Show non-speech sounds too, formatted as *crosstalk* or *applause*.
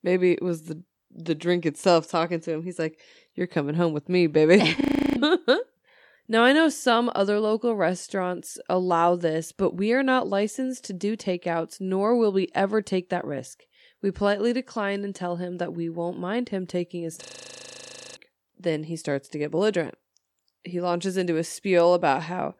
maybe it was the the drink itself talking to him he's like you're coming home with me baby *laughs* *laughs* Now, I know some other local restaurants allow this, but we are not licensed to do takeouts, nor will we ever take that risk. We politely decline and tell him that we won't mind him taking his time drink. Then he starts to get belligerent. He launches into a spiel about how